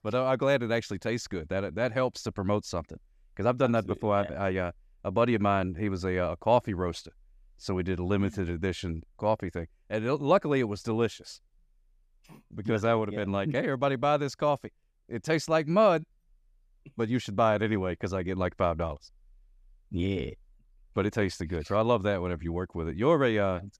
But uh, I'm glad it actually tastes good. That uh, that helps to promote something because I've done Absolutely, that before. Yeah. I, uh, a buddy of mine, he was a uh, coffee roaster. So we did a limited mm-hmm. edition coffee thing. And it, luckily, it was delicious. Because yeah, I would have yeah. been like, "Hey, everybody, buy this coffee. It tastes like mud, but you should buy it anyway because I get like five dollars." Yeah, but it tastes good. So I love that. Whenever you work with it, you're a. Uh,